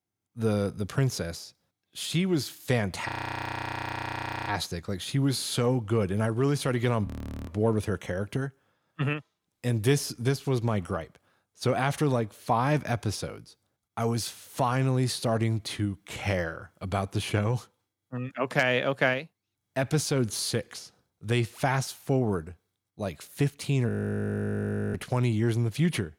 the, the princess, she was fantastic. Like she was so good. And I really started to get on board with her character. Mm-hmm. And this this was my gripe. So after like five episodes, I was finally starting to care about the show. Okay, okay. Episode six, they fast forward like 15 or 20 years in the future.